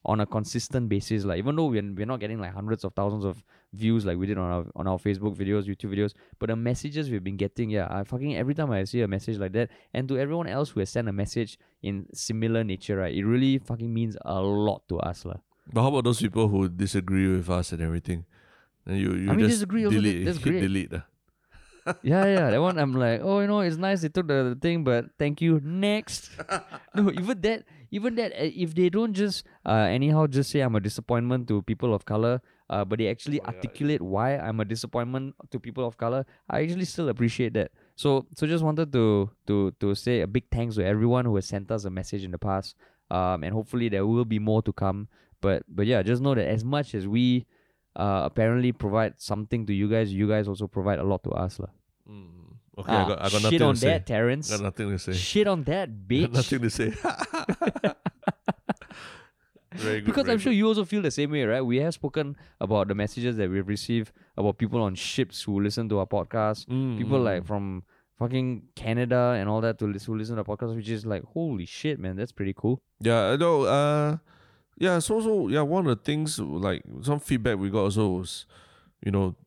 on a consistent basis, like even though we're we're not getting like hundreds of thousands of views like we did on our on our Facebook videos, YouTube videos, but the messages we've been getting, yeah, I fucking every time I see a message like that, and to everyone else who has sent a message in similar nature, right? It really fucking means a lot to us. La. But how about those people who disagree with us and everything? And you you just delete delete. Yeah, yeah. That one I'm like, oh you know, it's nice, they took the thing, but thank you. Next No, even that even that, if they don't just, uh, anyhow, just say I'm a disappointment to people of color, uh, but they actually oh, yeah, articulate why I'm a disappointment to people of color, I actually still appreciate that. So, so just wanted to, to to say a big thanks to everyone who has sent us a message in the past. Um, and hopefully, there will be more to come. But but yeah, just know that as much as we uh, apparently provide something to you guys, you guys also provide a lot to us. La. Mm. Okay, ah, I got, I got shit nothing to say. Shit on that, Terrence. got nothing to say. Shit on that, bitch. nothing to say. good, because I'm good. sure you also feel the same way, right? We have spoken about the messages that we've received about people on ships who listen to our podcast. Mm. People like from fucking Canada and all that who to listen to our podcast, which is like, holy shit, man, that's pretty cool. Yeah, uh, yeah so, so, yeah, one of the things, like, some feedback we got also was, you know,